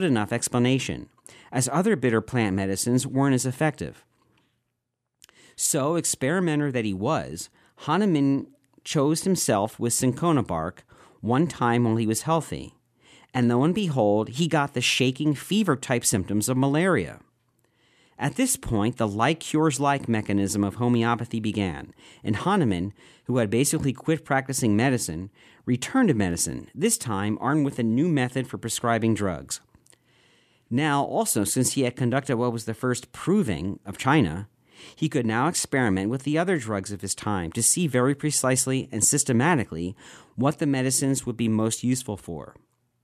enough explanation as other bitter plant medicines weren't as effective so experimenter that he was hahnemann chose himself with cinchona bark one time while he was healthy and lo and behold he got the shaking fever type symptoms of malaria at this point, the like cures like mechanism of homeopathy began, and Hahnemann, who had basically quit practicing medicine, returned to medicine, this time armed with a new method for prescribing drugs. Now, also, since he had conducted what was the first proving of China, he could now experiment with the other drugs of his time to see very precisely and systematically what the medicines would be most useful for.